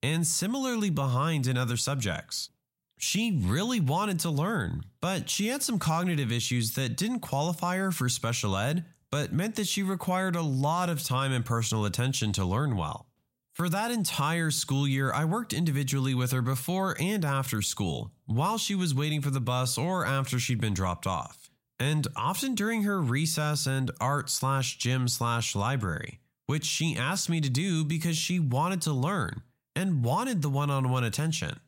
and similarly behind in other subjects. She really wanted to learn, but she had some cognitive issues that didn't qualify her for special ed, but meant that she required a lot of time and personal attention to learn well. For that entire school year, I worked individually with her before and after school, while she was waiting for the bus or after she'd been dropped off, and often during her recess and art slash gym slash library, which she asked me to do because she wanted to learn and wanted the one on one attention.